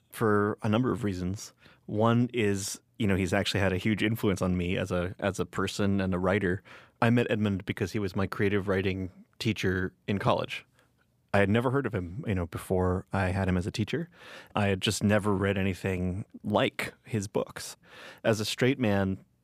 for a number of reasons. One is, you know, he's actually had a huge influence on me as a as a person and a writer. I met Edmund because he was my creative writing teacher in college. I had never heard of him, you know, before I had him as a teacher. I had just never read anything like his books. As a straight man.